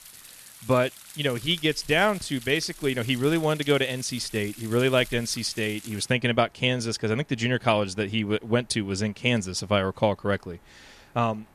but you know he gets down to basically you know he really wanted to go to nc state he really liked nc state he was thinking about kansas because i think the junior college that he w- went to was in kansas if i recall correctly um,